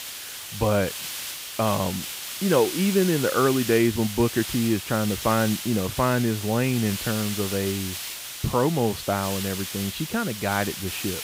but um, you know, even in the early days when Booker T is trying to find, you know, find his lane in terms of a promo style and everything, she kinda guided the ship.